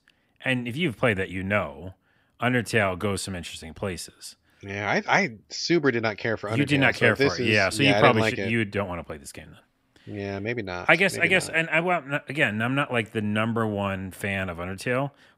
and if you've played that you know undertale goes some interesting places yeah, I I super did not care for Undertale. You did not so care like, for this it. Is, yeah, so yeah, you probably like should. It. You don't want to play this game then. Yeah, maybe not. I guess, maybe I guess, not. and I want, well, again, I'm not like the number one fan of Undertale,